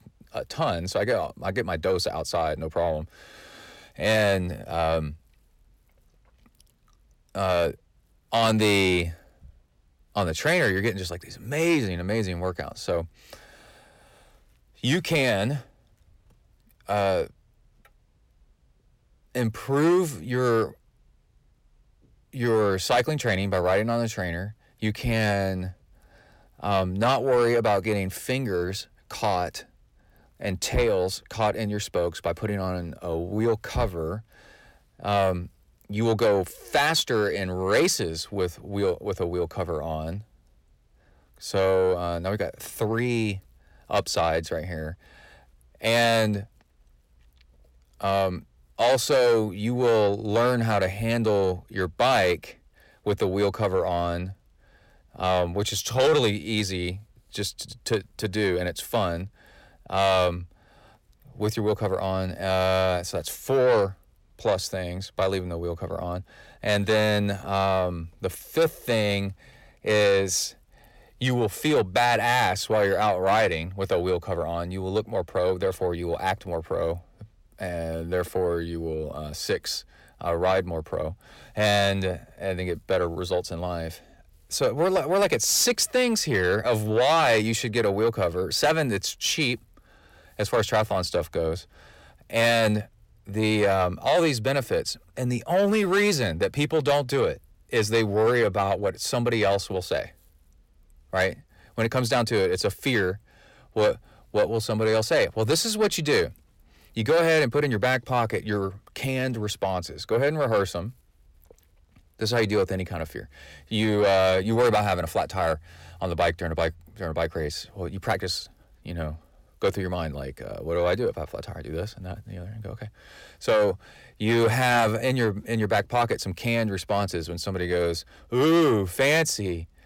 a ton, so I go I get my dose outside, no problem, and. Um, uh on the on the trainer you're getting just like these amazing amazing workouts so you can uh, improve your your cycling training by riding on the trainer you can um, not worry about getting fingers caught and tails caught in your spokes by putting on an, a wheel cover um you will go faster in races with wheel with a wheel cover on. So uh, now we've got three upsides right here, and um, also you will learn how to handle your bike with the wheel cover on, um, which is totally easy just to to, to do, and it's fun um, with your wheel cover on. Uh, so that's four. Plus things by leaving the wheel cover on, and then um, the fifth thing is you will feel badass while you're out riding with a wheel cover on. You will look more pro, therefore you will act more pro, and therefore you will uh, six uh, ride more pro, and and get better results in life. So we're like, we're like at six things here of why you should get a wheel cover. Seven, it's cheap as far as triathlon stuff goes, and the um all these benefits, and the only reason that people don't do it is they worry about what somebody else will say, right? when it comes down to it, it's a fear what what will somebody else say? Well, this is what you do. You go ahead and put in your back pocket your canned responses. go ahead and rehearse them. This is how you deal with any kind of fear you uh you worry about having a flat tire on the bike during a bike during a bike race well you practice you know go through your mind like uh, what do i do if i have flat tire i do this and that and the other and go okay so you have in your in your back pocket some canned responses when somebody goes ooh fancy